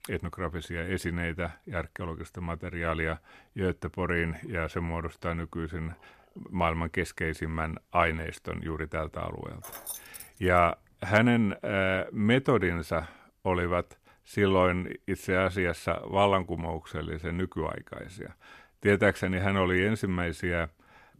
etnografisia esineitä ja arkeologista materiaalia Göteborgin ja se muodostaa nykyisin maailman keskeisimmän aineiston juuri tältä alueelta. Ja hänen metodinsa olivat silloin itse asiassa vallankumouksellisen nykyaikaisia. Tietääkseni hän oli ensimmäisiä